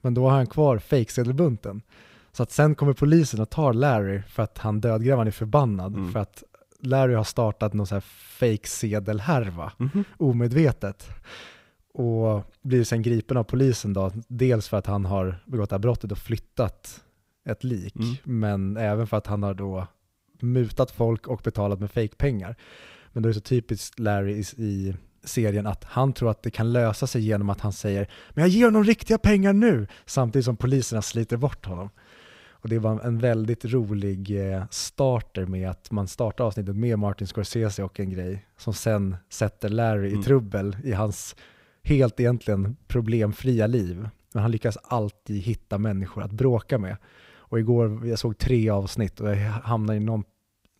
Men då har han kvar fejksedelbunten. Så att sen kommer polisen och tar Larry för att han dödgrävaren är förbannad. Mm. För att Larry har startat någon sedelhärva mm. omedvetet. Och blir sen gripen av polisen, då, dels för att han har begått det här brottet och flyttat ett lik, mm. men även för att han har då mutat folk och betalat med fake pengar. Men då är det så typiskt Larry i, i serien att han tror att det kan lösa sig genom att han säger men jag ger honom riktiga pengar nu, samtidigt som poliserna sliter bort honom. Och Det var en väldigt rolig starter med att man startar avsnittet med Martin Scorsese och en grej som sen sätter Larry mm. i trubbel i hans helt egentligen problemfria liv. Men han lyckas alltid hitta människor att bråka med. Och igår, jag såg tre avsnitt och jag hamnade i någon,